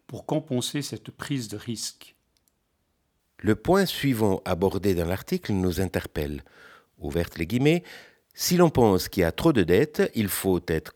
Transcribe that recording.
pour compenser cette prise de risque. Le point suivant abordé dans l'article nous interpelle. Ouverte les guillemets, si l'on pense qu'il y a trop de dettes, il faut être